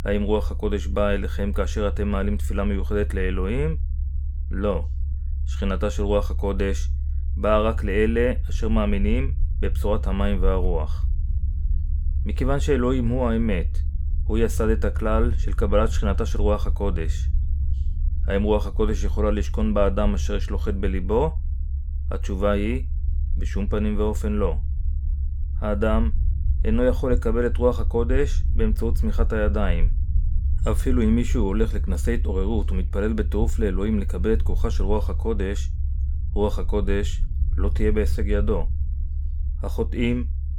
האם רוח הקודש באה אליכם כאשר אתם מעלים תפילה מיוחדת לאלוהים? לא. שכינתה של רוח הקודש באה רק לאלה אשר מאמינים בבשורת המים והרוח. מכיוון שאלוהים הוא האמת, הוא יסד את הכלל של קבלת שכינתה של רוח הקודש. האם רוח הקודש יכולה לשכון באדם אשר יש לו חט בלבו? התשובה היא, בשום פנים ואופן לא. האדם אינו יכול לקבל את רוח הקודש באמצעות צמיחת הידיים. אפילו אם מישהו הולך לכנסי התעוררות ומתפלל בטירוף לאלוהים לקבל את כוחה של רוח הקודש, רוח הקודש לא תהיה בהישג ידו. החוטאים